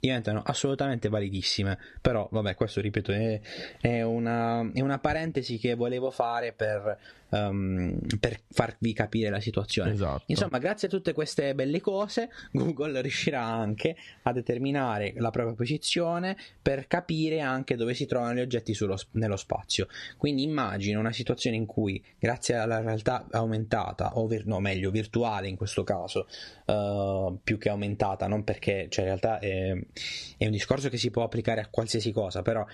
diventano assolutamente validissime. Però, vabbè, questo, ripeto, è, è, una, è una parentesi che volevo fare per. Um, per farvi capire la situazione esatto. insomma grazie a tutte queste belle cose google riuscirà anche a determinare la propria posizione per capire anche dove si trovano gli oggetti sullo sp- nello spazio quindi immagino una situazione in cui grazie alla realtà aumentata o vir- no, meglio virtuale in questo caso uh, più che aumentata non perché cioè, in realtà è, è un discorso che si può applicare a qualsiasi cosa però